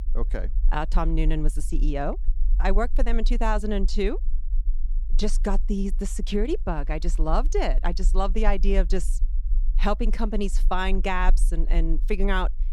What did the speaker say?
okay. Uh, tom noonan was the ceo. i worked for them in 2002. just got the, the security bug. i just loved it. i just love the idea of just helping companies find gaps and, and figuring out,